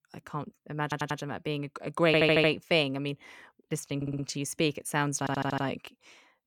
I can't imagine that being a, a great thing. I mean, listening to you speak, it sounds like.